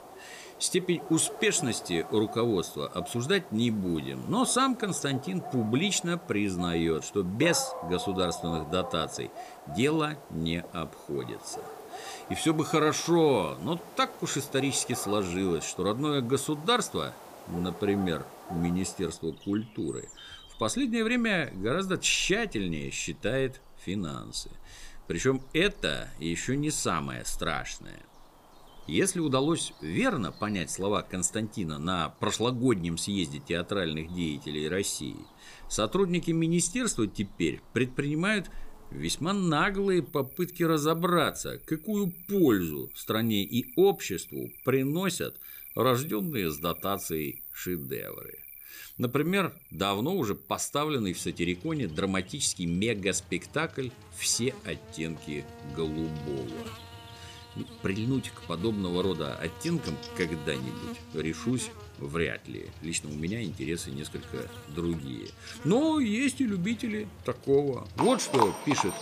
Степень успешности руководства обсуждать не будем, но сам Константин публично признает, что без государственных дотаций дело не обходится. И все бы хорошо, но так уж исторически сложилось, что родное государство, например, Министерство культуры, в последнее время гораздо тщательнее считает финансы. Причем это еще не самое страшное. Если удалось верно понять слова Константина на прошлогоднем съезде театральных деятелей России, сотрудники Министерства теперь предпринимают... Весьма наглые попытки разобраться, какую пользу стране и обществу приносят рожденные с дотацией шедевры. Например, давно уже поставленный в сатириконе драматический мегаспектакль ⁇ Все оттенки голубого ну, ⁇ Прильнуть к подобного рода оттенкам когда-нибудь решусь вряд ли. Лично у меня интересы несколько другие. Но есть и любители такого. Вот что пишет